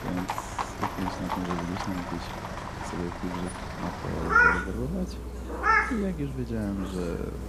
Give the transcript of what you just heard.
Więc skupiłem się na tym, żeby gdzieś tam jakiś sobie budżet na to zarezerwować. I jak już wiedziałem, że